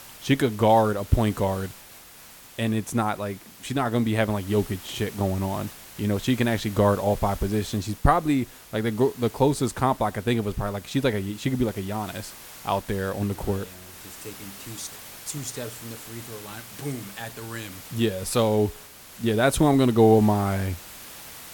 she could guard a point guard and it's not like she's not gonna be having like Jokic shit going on, you know. She can actually guard all five positions. She's probably like the the closest comp I could think of was probably like she's like a she could be like a Giannis out there on the court. Oh, yeah, just taking two st- two steps from the free throw line, boom, at the rim. Yeah. So, yeah, that's where I'm gonna go with my